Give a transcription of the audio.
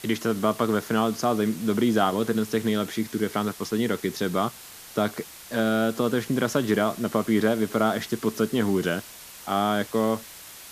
když to byla pak ve finále docela zajím- dobrý závod, jeden z těch nejlepších Tour de France v poslední roky třeba, tak uh, to trasa Gira na papíře vypadá ještě podstatně hůře. A jako,